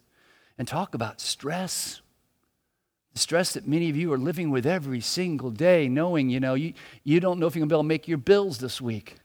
and talk about stress the stress that many of you are living with every single day knowing you know you, you don't know if you're going to be able to make your bills this week